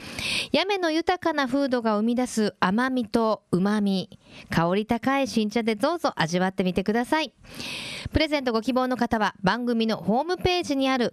やめの豊かな風土が生み出す甘みとうまみ香り高い新茶でどうぞ味わってみてくださいプレゼントご希望の方は番組のホームページにある